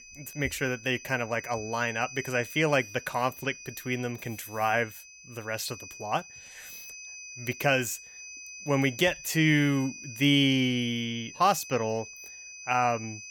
make sure that they kind of like align up because I feel like the conflict between them can drive the rest of the plot. Because when we get to the hospital, um,